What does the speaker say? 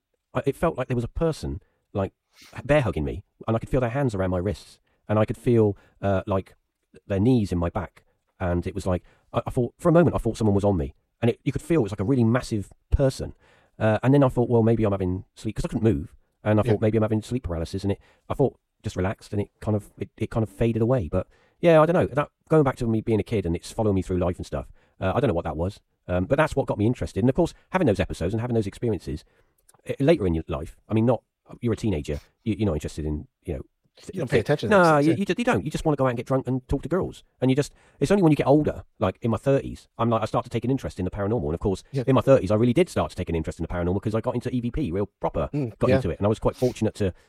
I, it felt like there was a person, like bear hugging me, and I could feel their hands around my wrists, and I could feel uh, like their knees in my back, and it was like I, I thought for a moment I thought someone was on me, and it you could feel it's like a really massive person, uh, and then I thought well maybe I'm having sleep because I couldn't move, and I yeah. thought maybe I'm having sleep paralysis, and it I thought. Just relaxed and it kind of it it kind of faded away. But yeah, I don't know that going back to me being a kid and it's following me through life and stuff. Uh, I don't know what that was, um, but that's what got me interested. And of course, having those episodes and having those experiences it, later in your life. I mean, not you're a teenager. You you're not interested in you know. Th- you don't th- pay th- attention. No, you you, yeah. you just you don't. You just want to go out and get drunk and talk to girls, and you just. It's only when you get older like in my 30s I'm like I start to take an interest in the paranormal and of course yeah. in my 30s I really did start to take an interest in the paranormal because I got into EVP real proper mm, got yeah. into it and I was quite fortunate to